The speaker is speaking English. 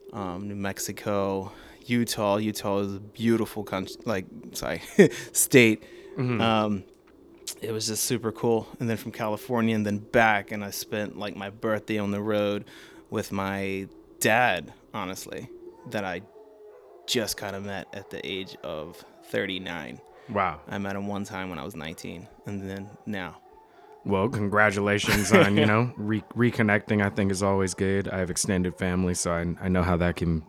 um, New Mexico. Utah, Utah is a beautiful country, like, sorry, state. Mm-hmm. Um, it was just super cool. And then from California and then back, and I spent like my birthday on the road with my dad, honestly, that I just kind of met at the age of 39. Wow. I met him one time when I was 19, and then now well congratulations on you know re- reconnecting i think is always good i have extended family so I, n- I know how that can